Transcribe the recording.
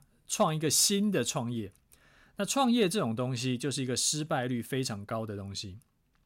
创一个新的创业。那创业这种东西，就是一个失败率非常高的东西